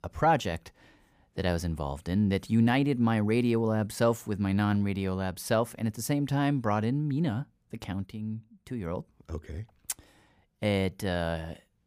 a project that I was involved in that united my Radio Lab self with my non Radio Lab self and at the same time brought in Mina, the counting year old okay at